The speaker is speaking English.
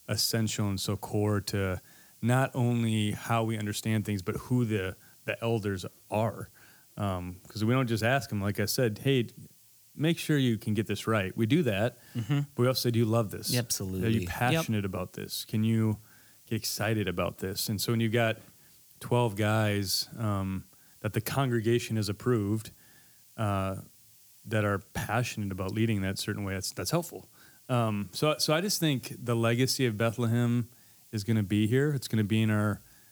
essential and so core to not only how we understand things, but who the the elders are. Because um, we don't just ask them, like I said, hey, make sure you can get this right. We do that, mm-hmm. but we also do you love this? Absolutely. Are you passionate yep. about this? Can you get excited about this? And so when you got twelve guys. Um, that the congregation is approved, uh, that are passionate about leading that certain way—that's that's helpful. Um, so, so I just think the legacy of Bethlehem is going to be here. It's going to be in our.